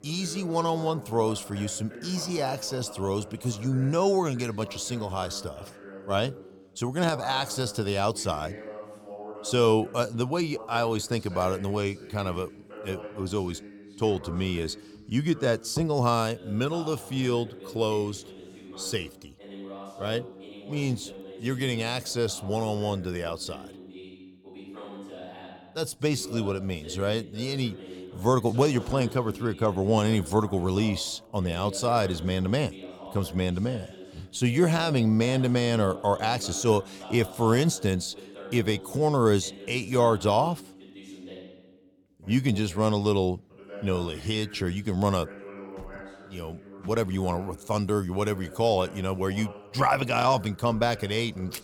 easy one on one throws for you, some easy access throws because you know we're going to get a bunch of single high stuff, right? So we're going to have access to the outside. So uh, the way I always think about it and the way kind of a, it was always told to me is you get that single high, middle of the field, closed safety, right? Means you're getting access one on one to the outside. That's basically what it means, right? The, any vertical, whether you're playing cover three or cover one, any vertical release on the outside is man to man becomes man to man. So you're having man to man or access. So if, for instance, if a corner is eight yards off, you can just run a little, you know, a hitch, or you can run a, you know, whatever you want to thunder or whatever you call it, you know, where you drive a guy off and come back at eight and